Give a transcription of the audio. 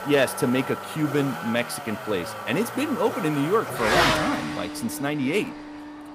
yes, to make a Cuban Mexican place. And it's been open in New York for a long time, like since ninety eight.